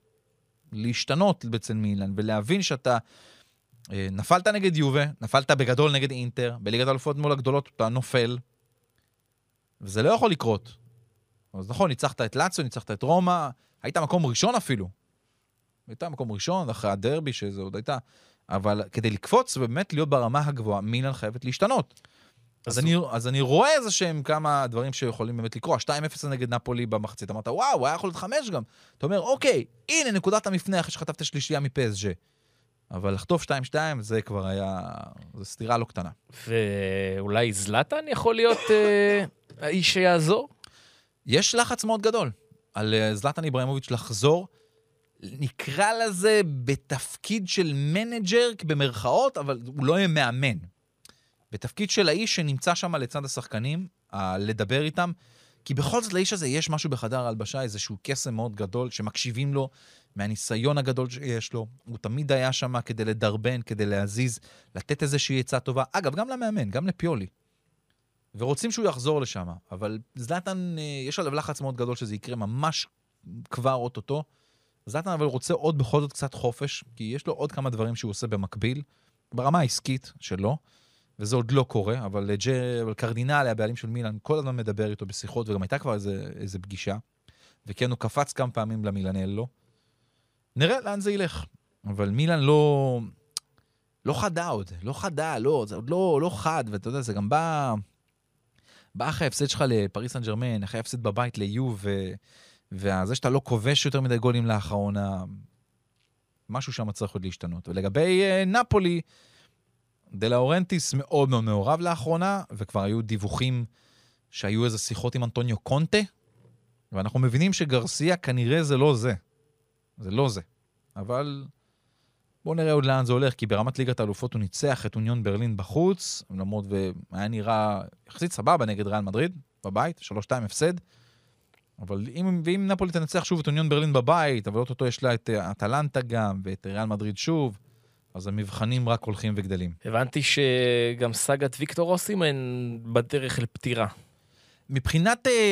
להשתנות בצן מאילן, ולהבין שאתה... Uh, נפלת נגד יובה, נפלת בגדול נגד אינטר, בליגת האלופות מול הגדולות אתה נופל. וזה לא יכול לקרות. אז נכון, ניצחת את לאציו, ניצחת את רומא, היית מקום ראשון אפילו. היית מקום ראשון, אחרי הדרבי, שזה עוד הייתה. אבל כדי לקפוץ ובאמת להיות ברמה הגבוהה, מינה חייבת להשתנות. אז, אז, אני, הוא... אז אני רואה איזה שהם כמה דברים שיכולים באמת לקרות. 2-0 נגד נפולי במחצית, אמרת, וואו, הוא היה יכול להיות 5 גם. אתה אומר, אוקיי, הנה נקודת המפנה אחרי שחטפת שלישייה מפסג'ה. אבל לחטוף 2-2 זה כבר היה... זו סתירה לא קטנה. ואולי זלטן יכול להיות אה... האיש שיעזור? יש לחץ מאוד גדול על זלטן אברהימוביץ' לחזור. נקרא לזה בתפקיד של מנג'ר במרכאות, אבל הוא לא יהיה מאמן. בתפקיד של האיש שנמצא שם לצד השחקנים, ה... לדבר איתם. כי בכל זאת לאיש הזה יש משהו בחדר ההלבשה, איזשהו קסם מאוד גדול שמקשיבים לו. מהניסיון הגדול שיש לו, הוא תמיד היה שם כדי לדרבן, כדי להזיז, לתת איזושהי עצה טובה, אגב, גם למאמן, גם לפיולי. ורוצים שהוא יחזור לשם, אבל זלטן, יש עליו לחץ מאוד גדול שזה יקרה ממש כבר, או-טו-טו. אבל רוצה עוד בכל זאת קצת חופש, כי יש לו עוד כמה דברים שהוא עושה במקביל, ברמה העסקית שלו, וזה עוד לא קורה, אבל ג'ה, הקרדינלי, הבעלים של מילן, כל הזמן מדבר איתו בשיחות, וגם הייתה כבר איזו פגישה, וכן הוא קפץ כמה פעמים למיל נראה לאן זה ילך, אבל מילן לא לא חדה עוד, לא חדה, לא. זה עוד לא, לא חד, ואתה יודע, זה גם בא בא אחרי ההפסד שלך לפריס סן ג'רמן, אחרי ההפסד בבית ל-U, ו... וזה שאתה לא כובש יותר מדי גולים לאחרונה, משהו שם צריך עוד להשתנות. ולגבי נפולי, דלה אורנטיס מאוד מאוד מעורב לאחרונה, וכבר היו דיווחים שהיו איזה שיחות עם אנטוניו קונטה, ואנחנו מבינים שגרסיה כנראה זה לא זה. זה לא זה, אבל בואו נראה עוד לאן זה הולך, כי ברמת ליגת האלופות הוא ניצח את אוניון ברלין בחוץ, למרות והיה נראה יחסית סבבה נגד ריאל מדריד, בבית, שלושתיים הפסד, אבל אם נפוליט תנצח שוב את אוניון ברלין בבית, אבל אוטוטו יש לה את אטלנטה uh, גם ואת ריאל מדריד שוב, אז המבחנים רק הולכים וגדלים. הבנתי שגם סאגת ויקטור עושים הן בדרך לפטירה. מבחינת uh,